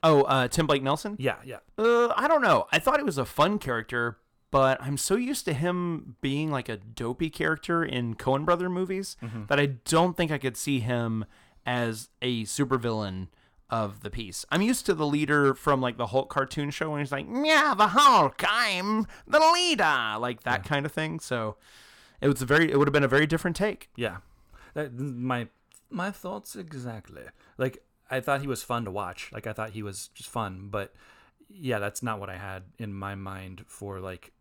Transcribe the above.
oh, uh, Tim Blake Nelson, yeah, yeah. Uh, I don't know. I thought he was a fun character, but I'm so used to him being like a dopey character in Cohen Brother movies mm-hmm. that I don't think I could see him as a supervillain of the piece. I'm used to the leader from like the Hulk cartoon show when he's like, "Yeah, the Hulk, I'm the leader," like that kind of thing. So it was very. It would have been a very different take. Yeah, my. My thoughts exactly. Like I thought he was fun to watch. Like I thought he was just fun. But yeah, that's not what I had in my mind for like